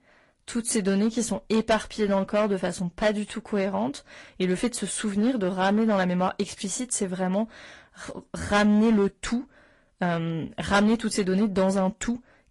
toutes ces données qui sont éparpillées dans le corps de façon pas du tout cohérente. Et le fait de se souvenir, de ramener dans la mémoire explicite, c'est vraiment r- ramener le tout, euh, ramener toutes ces données dans un tout